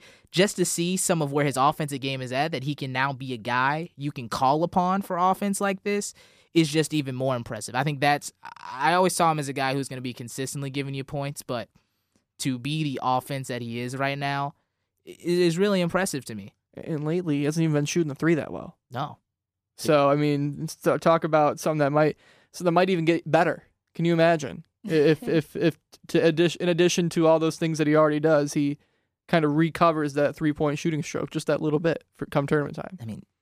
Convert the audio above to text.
just to see some of where his offensive game is at that he can now be a guy you can call upon for offense like this is just even more impressive i think that's i always saw him as a guy who's going to be consistently giving you points but to be the offense that he is right now is really impressive to me and lately he hasn't even been shooting the three that well no so yeah. i mean so talk about something that might something that might even get better can you imagine? If if if to addition, in addition to all those things that he already does, he kind of recovers that three point shooting stroke just that little bit for come tournament time. I mean,